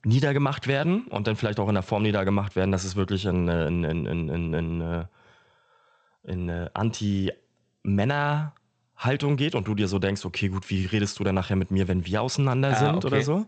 niedergemacht werden und dann vielleicht auch in der Form niedergemacht werden, dass es wirklich ein äh, äh, Anti-Männer Haltung geht und du dir so denkst, okay, gut, wie redest du dann nachher mit mir, wenn wir auseinander ah, sind okay. oder so?